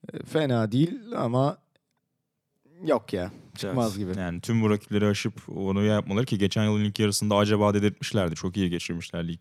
fena değil ama Yok ya. Çıkmaz Caz. gibi. Yani Tüm bu rakipleri aşıp onu yapmaları ki geçen yılın ilk yarısında acaba dedirtmişlerdi. Çok iyi geçirmişler ilk